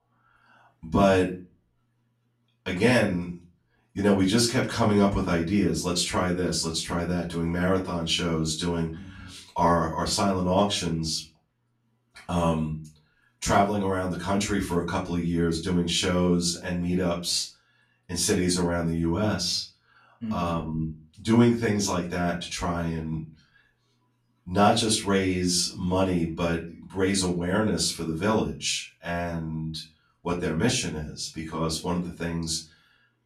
but again, you know, we just kept coming up with ideas. Let's try this. Let's try that. Doing marathon shows, doing mm-hmm. our our silent auctions, um, traveling around the country for a couple of years, doing shows and meetups in cities around the U.S., mm-hmm. um, doing things like that to try and not just raise money, but raise awareness for the village and what their mission is. Because one of the things